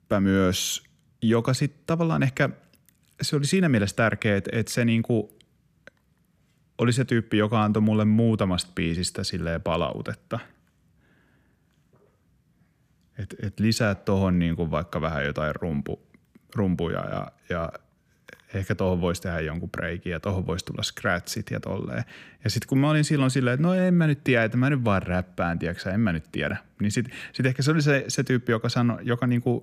myös, joka sitten tavallaan ehkä, se oli siinä mielessä tärkeää, että se niinku oli se tyyppi, joka antoi mulle muutamasta biisistä silleen, palautetta. Et, et lisää tohon niin vaikka vähän jotain rumpu, rumpuja ja, ja ehkä tohon voisi tehdä jonkun breikin ja tohon voisi tulla scratchit ja tolleen. Ja sit kun mä olin silloin silleen, että no en mä nyt tiedä, että mä nyt vaan räppään, tiiäksä, en mä nyt tiedä. Niin sit, sit ehkä se oli se, se tyyppi, joka sanoi, joka niin